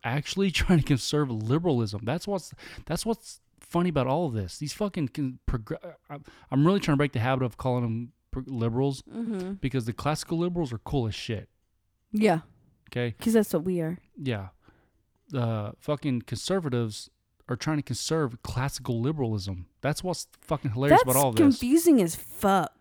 actually trying to conserve liberalism. That's what's that's what's. Funny about all of this. These fucking can progress. I'm really trying to break the habit of calling them liberals, mm-hmm. because the classical liberals are cool as shit. Yeah. Okay. Because that's what we are. Yeah. The uh, fucking conservatives are trying to conserve classical liberalism. That's what's fucking hilarious that's about all of this. That's confusing as